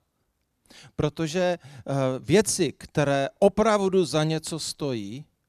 Protože věci, které opravdu za něco stojí,